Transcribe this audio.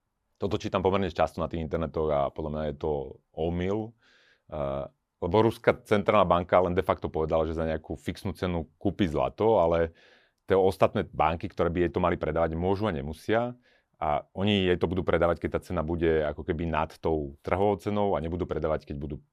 Toto čítam pomerne často na tých internetoch a podľa mňa je to omyl. Uh, lebo Ruská Centrálna banka len de facto povedala, že za nejakú fixnú cenu kúpi zlato, ale tie ostatné banky, ktoré by jej to mali predávať, môžu a nemusia. A oni jej to budú predávať, keď tá cena bude ako keby nad tou trhovou cenou a nebudú predávať, keď budú,